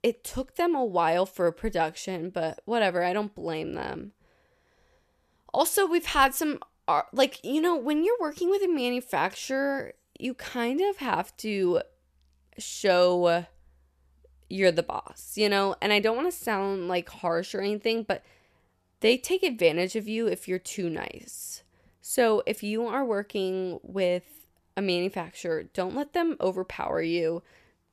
it took them a while for production but whatever i don't blame them also we've had some like you know when you're working with a manufacturer you kind of have to show you're the boss, you know, and I don't want to sound like harsh or anything, but they take advantage of you if you're too nice. So if you are working with a manufacturer, don't let them overpower you,